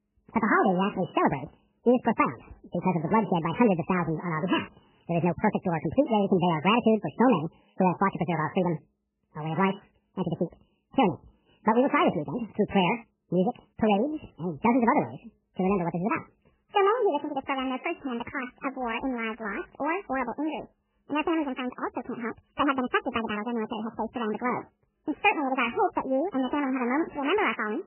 But the holiday we actually celebrate is profound because of the bloodshed by hundreds of thousands on our behalf. There is no perfect or complete way to convey our gratitude for so many who have fought to preserve our freedom, our way of life, and to defeat tyranny. But we will try this weekend through prayer. Music, parades, and dozens of other ways to remember what this is about. So many who listen to this program know firsthand the costs of war in lives lost or horrible injury. And their families and friends also can't help but have been affected by the battles our military has faced around the globe. And certainly it is our hope that you and your family have a moment to remember our fallen.